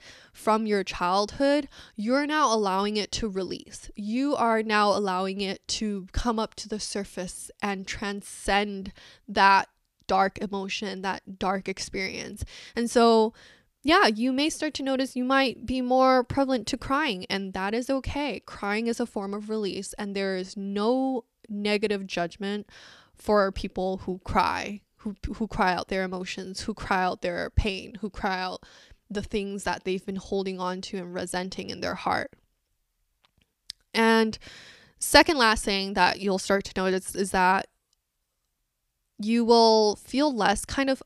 from your childhood, you're now allowing it to release. You are now allowing it to come up to the surface and transcend that dark emotion, that dark experience, and so. Yeah, you may start to notice you might be more prevalent to crying, and that is okay. Crying is a form of release, and there is no negative judgment for people who cry, who, who cry out their emotions, who cry out their pain, who cry out the things that they've been holding on to and resenting in their heart. And second, last thing that you'll start to notice is that you will feel less kind of